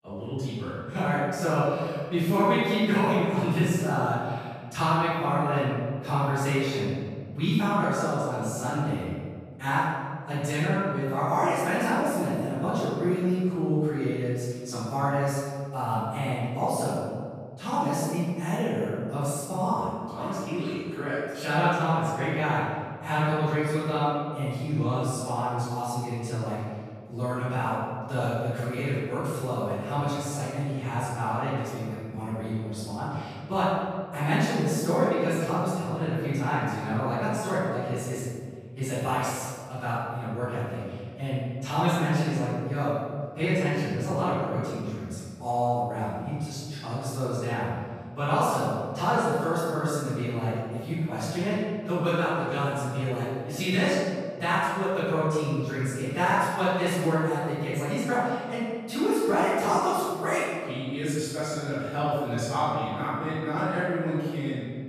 a little deeper all right so before we keep going on this uh, todd mcfarlane conversation we found ourselves on sunday at a dinner with our artist ben temple-smith and a bunch of really cool creatives some artists um, and also thomas the editor of spawn thomas and- healy correct shout out thomas great guy had a couple drinks with them and he loves spawn it was awesome getting to like learn about the, the creative workflow and how much excitement he has about it, it makes me like want to read more spawn. But I mentioned this story because Todd was telling it a few times you know like not the story but like his, his his advice about you know work ethic. And Thomas mentioned he's like, yo, pay attention there's a lot of protein drinks all around. He just chugs those down. But also Todd is the first person to be like, if you question it, he'll whip out the guns and be like, you see this? That's what the protein drinks get. That's what this work ethic gets. Like he's pre- and to his credit, Todd looks great. He is a specimen of health in this hobby, and not not everyone can.